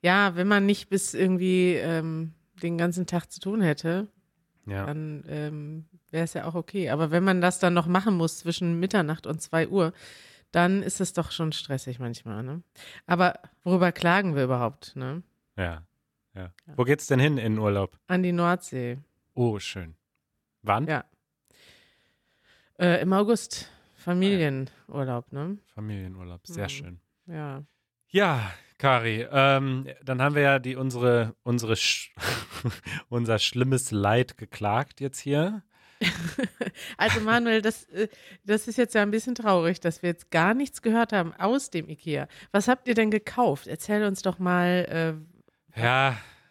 Ja, wenn man nicht bis irgendwie ähm, den ganzen Tag zu tun hätte, ja. dann ähm, wäre es ja auch okay. Aber wenn man das dann noch machen muss zwischen Mitternacht und zwei Uhr, dann ist es doch schon stressig manchmal. Ne? Aber worüber klagen wir überhaupt? Ne? Ja, ja, ja. Wo geht's denn hin in den Urlaub? An die Nordsee. Oh schön. Wann? Ja. Äh, Im August Familienurlaub, ne? Familienurlaub, sehr mhm. schön. Ja. Ja, Kari, ähm, dann haben wir ja die unsere, unsere Sch- unser schlimmes Leid geklagt jetzt hier. also, Manuel, das, äh, das ist jetzt ja ein bisschen traurig, dass wir jetzt gar nichts gehört haben aus dem Ikea. Was habt ihr denn gekauft? Erzähl uns doch mal. Äh, ja.